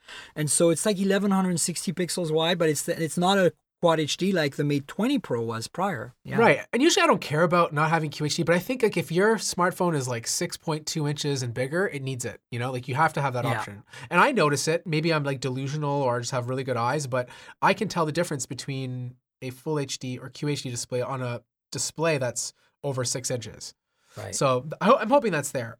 and so it's like 1160 pixels wide. But it's it's not a Quad HD like the Mate 20 Pro was prior, yeah. right? And usually I don't care about not having QHD, but I think like if your smartphone is like 6.2 inches and bigger, it needs it. You know, like you have to have that yeah. option. And I notice it. Maybe I'm like delusional or I just have really good eyes, but I can tell the difference between a full HD or QHD display on a display that's over six inches. Right. So I'm hoping that's there.